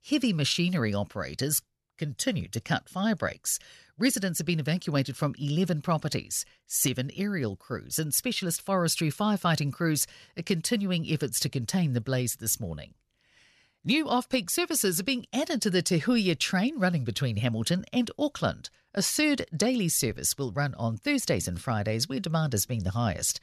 heavy machinery operators continued to cut firebreaks. Residents have been evacuated from eleven properties. Seven aerial crews and specialist forestry firefighting crews are continuing efforts to contain the blaze this morning. New off peak services are being added to the Tehuya train running between Hamilton and Auckland. A third daily service will run on Thursdays and Fridays where demand has been the highest.